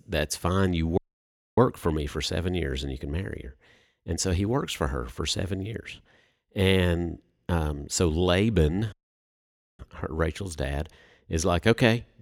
"That's fine. You work for me for seven years, and you can marry her." And so he works for her for seven years, and um, so Laban, her, Rachel's dad, is like, "Okay,